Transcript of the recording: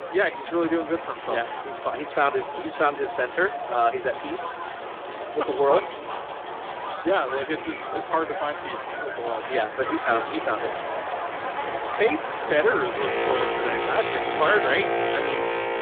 Yeah, he's really doing good for himself. Yeah, he's fu- he's found his he's found his center. Uh, he's at peace with the world. yeah, like it's it's it's hard to find peace with the world. Yeah, but he found days. he found it. Faith's Fetters was spoiled today. That's Sweet interesting. Sweet card, right? I mean,